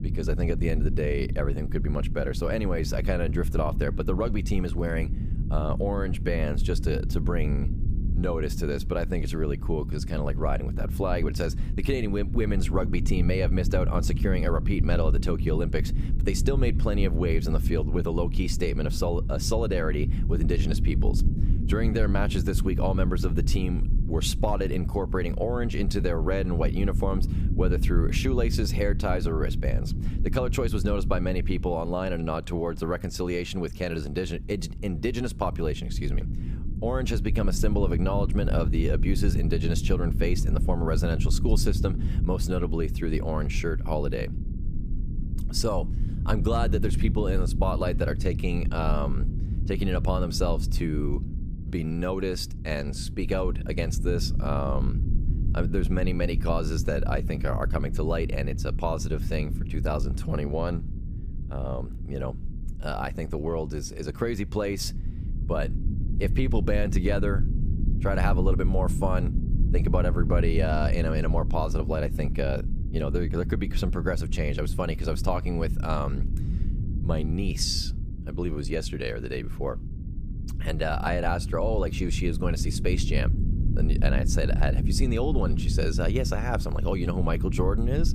because I think at the end of the day everything could be much better. So anyways, I kind of drifted off there but the rugby team is wearing uh, orange bands just to, to bring notice to this, but I think it's really cool because it's kind of like riding with that flag But it says the Canadian women's rugby team may have missed out on securing a repeat medal at the Tokyo Olympics, but they still made plenty of waves in the field with a low- key statement of sol- a solidarity with indigenous peoples. During their matches this week, all members of the team were spotted incorporating orange into their red and white uniforms, whether through shoelaces, hair ties, or wristbands. The color choice was noticed by many people online and a nod towards the reconciliation with Canada's indigenous indigenous population, excuse me. Orange has become a symbol of acknowledgement of the abuses indigenous children faced in the former residential school system, most notably through the orange shirt holiday. So I'm glad that there's people in the spotlight that are taking um, taking it upon themselves to be noticed and speak out against this um I, there's many many causes that I think are, are coming to light and it's a positive thing for 2021 um you know uh, I think the world is is a crazy place but if people band together try to have a little bit more fun think about everybody uh in a, in a more positive light I think uh you know there, there could be some progressive change I was funny because I was talking with um my niece I believe it was yesterday or the day before and uh, i had asked her oh like she, she was going to see space jam and, and i said I had, have you seen the old one and she says uh, yes i have so i'm like oh you know who michael jordan is